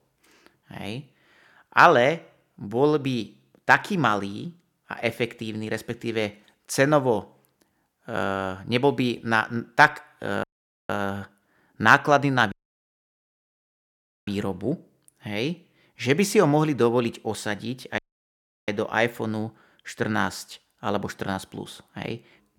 Hej, ale bol by taký malý a efektívny, respektíve cenovo. E, nebol by na tak e, nákladný na výrobu, hej, že by si ho mohli dovoliť osadiť aj do iPhone 14 alebo 14 plus hej